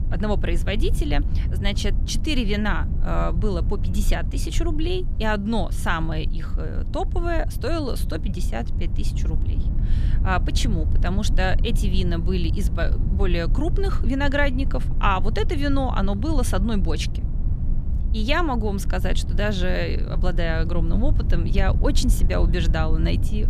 одного производителя. Значит, 4 вина было по 50 тысяч рублей, и одно самое их топовое стоило 155 тысяч рублей. Почему? Потому что эти вина были из более крупных виноградников, а вот это вино, оно было с одной бочки. И я могу вам сказать, что даже обладая огромным опытом, я очень себя убеждала найти